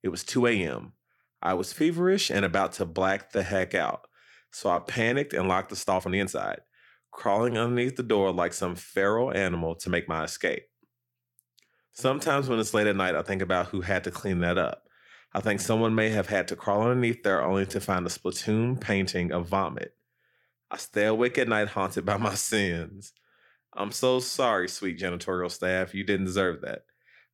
It was 2 a.m. I was feverish and about to black the heck out, so I panicked and locked the stall from the inside, crawling underneath the door like some feral animal to make my escape. Sometimes when it's late at night, I think about who had to clean that up i think someone may have had to crawl underneath there only to find a splatoon painting of vomit i stay awake at night haunted by my sins i'm so sorry sweet janitorial staff you didn't deserve that